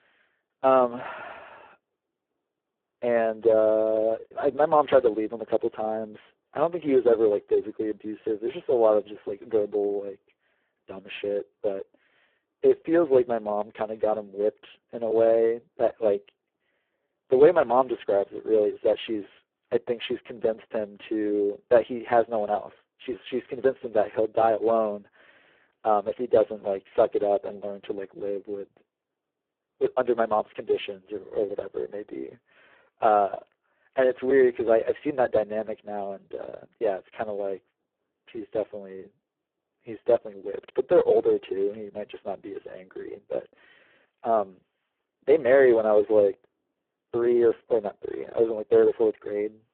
Um, and uh, I, my mom tried to leave him a couple times. i don't think he was ever like physically abusive. it's just a lot of just like verbal, like dumb shit. but it feels like my mom kind of got him whipped in a way that like the way my mom describes it really is that she's, i think she's convinced him to that he has no one else. She's she's convinced him that he'll die alone. Um, if he doesn't like suck it up and learn to like live with, with under my mom's conditions or or whatever it may be, uh, and it's weird because I have seen that dynamic now and uh, yeah it's kind of like, he's definitely, he's definitely whipped but they're older too he might just not be as angry but, um, they marry when I was like, three or or not three I was only like third or fourth grade,